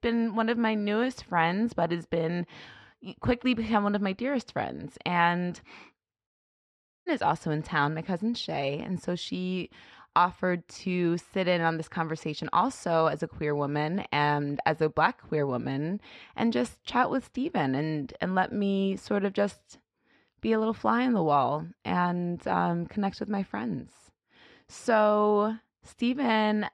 been one of my newest friends, but has been quickly become one of my dearest friends. And cousin is also in town, my cousin Shay. And so she offered to sit in on this conversation also as a queer woman and as a black queer woman and just chat with Steven and and let me sort of just be a little fly in the wall and um, connect with my friends. So Steven